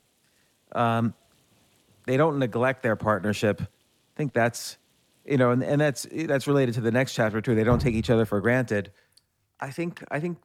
um they don't neglect their partnership i think that's you know and, and that's that's related to the next chapter too they don't take each other for granted i think i think